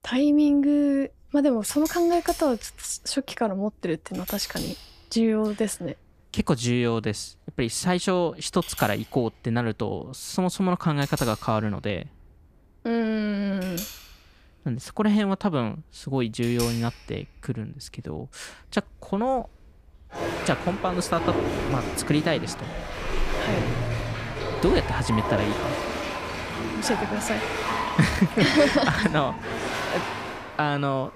うんタイミングまあでもその考え方をちょっと初期から持ってるっていうのは確かに重要ですね。結構重要です。やっぱり最初一つからいこうってなるとそもそもの考え方が変わるので。うん。なんでそこら辺は多分すごい重要になってくるんですけど。じゃあこの、じゃあコンパスタートアップ、まあ作りたいですと。はい。どうやって始めたらいいか教えてください。あの、ああの